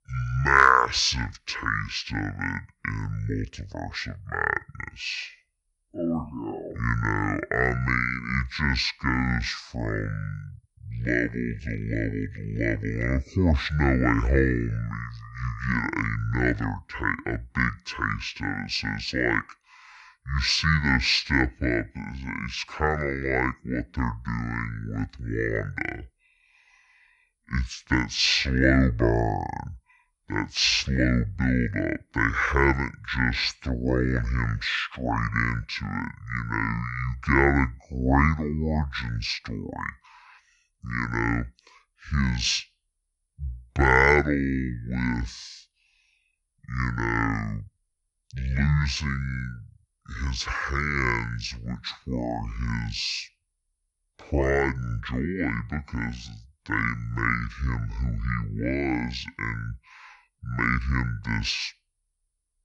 massive taste of it in Multiverse of Madness. Oh yeah, you know, I mean, it just goes from level to level to level, and of course, no way home. You get another ta- a big taste of it. So it's like you see those step up. It's, it's kind of like what they're doing with Wanda. It's that slow burn, that slow buildup. They haven't just thrown him straight into it. You know, you got a great origin story. You know, his battle with, you know, losing his hands, which were his pride and joy because they made him who he was and made him this